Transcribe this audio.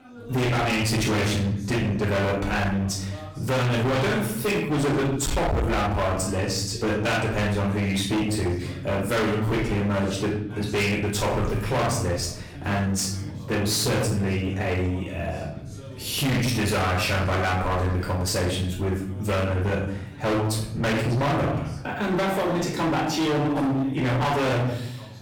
the Abamyang situation didn't develop and. Werner, who I don't think was at the top of Lampard's list, but that depends on who you speak to, uh, very quickly emerged as being at the top of the club's list. And there was certainly a um, huge desire shown by Lampard in the conversations with Werner that helped make his mind up. And, Raphael, wanted to come back to you on, on you know other